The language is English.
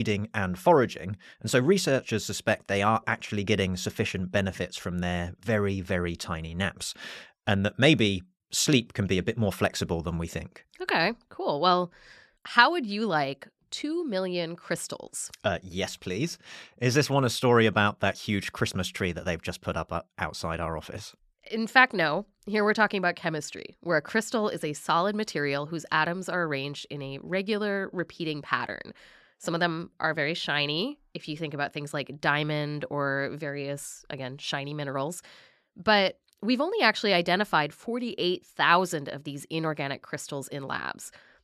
and foraging. And so researchers suspect they are actually getting sufficient benefits from their very, very tiny naps. And that maybe sleep can be a bit more flexible than we think. Okay, cool. Well, how would you like two million crystals? Uh, yes, please. Is this one a story about that huge Christmas tree that they've just put up outside our office? In fact, no. Here we're talking about chemistry, where a crystal is a solid material whose atoms are arranged in a regular repeating pattern. Some of them are very shiny, if you think about things like diamond or various, again, shiny minerals. But we've only actually identified 48,000 of these inorganic crystals in labs.